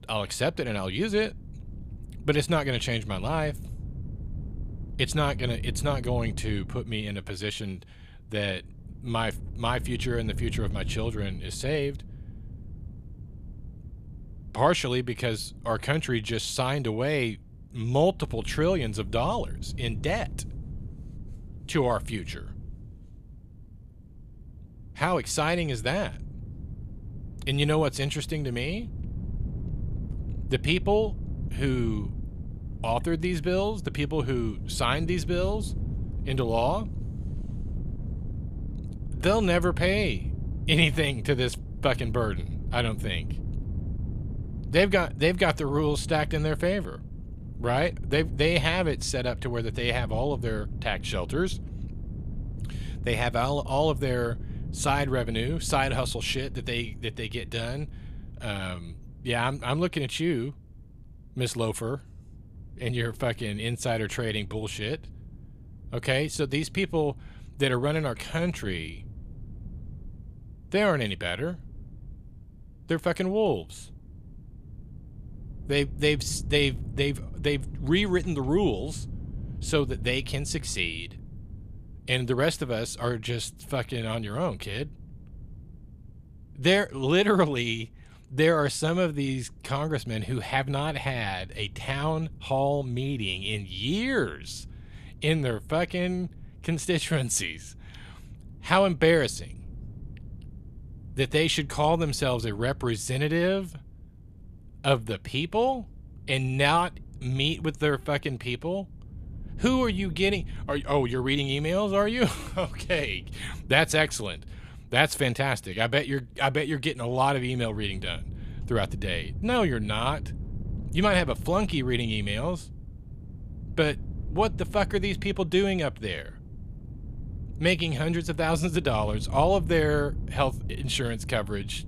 I'll accept it and I'll use it, but it's not gonna change my life. It's not gonna it's not going to put me in a position that my my future and the future of my children is saved. Partially because our country just signed away multiple trillions of dollars in debt to our future. How exciting is that? And you know what's interesting to me? The people who authored these bills, the people who signed these bills into law, they'll never pay anything to this fucking burden, I don't think. They've got they've got the rules stacked in their favor, right? They they have it set up to where that they have all of their tax shelters. They have all, all of their side revenue, side hustle shit that they that they get done. Um, yeah, I'm I'm looking at you, Miss Loafer, and your fucking insider trading bullshit. Okay, so these people that are running our country, they aren't any better. They're fucking wolves they they've they've they've they've rewritten the rules so that they can succeed and the rest of us are just fucking on your own kid they literally there are some of these congressmen who have not had a town hall meeting in years in their fucking constituencies how embarrassing that they should call themselves a representative of the people, and not meet with their fucking people. Who are you getting? Are you, oh, you're reading emails? Are you? okay, that's excellent. That's fantastic. I bet you're. I bet you're getting a lot of email reading done throughout the day. No, you're not. You might have a flunky reading emails, but what the fuck are these people doing up there? Making hundreds of thousands of dollars, all of their health insurance coverage